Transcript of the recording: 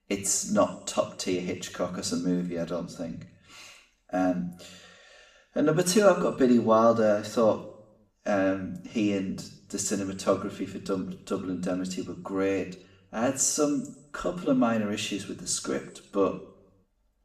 it's not top tier hitchcock as a movie i don't think um, and number 2 i've got billy wilder i thought um, He and the cinematography for Dublin Demity were great. I had some couple of minor issues with the script, but